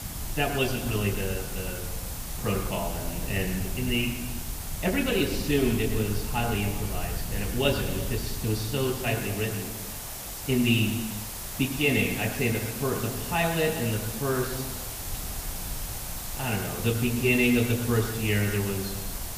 That wasn't really the the protocol, and and in the everybody assumed it was highly improvised, and it wasn't. It was just it was so tightly written in the beginning. I'd say the fir- the pilot and the first I don't know the beginning of the first year there was.